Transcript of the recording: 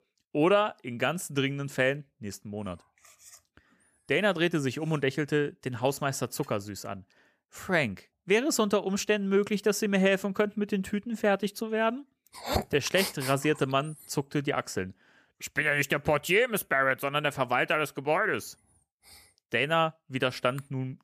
Oder in ganz dringenden Fällen nächsten Monat. Dana drehte sich um und lächelte den Hausmeister zuckersüß an. Frank, wäre es unter Umständen möglich, dass Sie mir helfen könnten, mit den Tüten fertig zu werden? Der schlecht rasierte Mann zuckte die Achseln. Ich bin ja nicht der Portier, Miss Barrett, sondern der Verwalter des Gebäudes. Dana widerstand nun